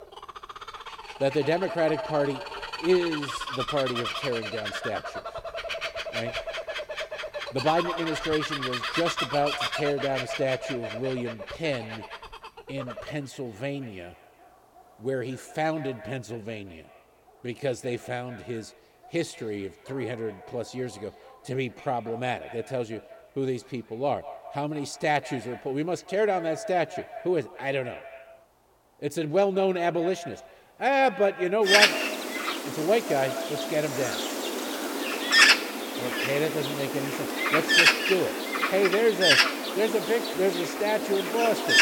that the Democratic Party is the party of tearing down statues, right? The Biden administration was just about to tear down a statue of William Penn in Pennsylvania, where he founded Pennsylvania, because they found his. History of three hundred plus years ago to be problematic. That tells you who these people are. How many statues were put? Po- we must tear down that statue. Who is? It? I don't know. It's a well-known abolitionist. Ah, but you know what? It's a white guy. Let's get him down. Okay, that doesn't make any sense. Let's just do it. Hey, there's a there's a big there's a statue in Boston